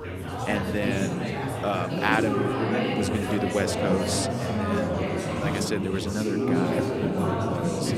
and then um Adam was going to do the West Coast, and then, like I said, there was another guy. I forget who it was